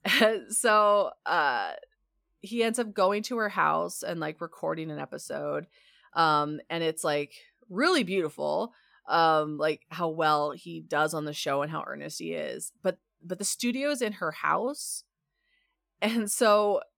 and so uh he ends up going to her house and like recording an episode um and it's like really beautiful um like how well he does on the show and how earnest he is but but the studio is in her house and so